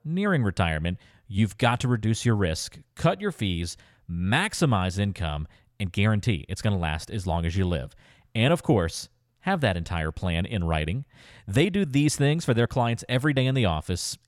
nearing retirement, you've got to reduce your risk, cut your fees, maximize income and guarantee it's going to last as long as you live. And of course, have that entire plan in writing. They do these things for their clients every day in the office.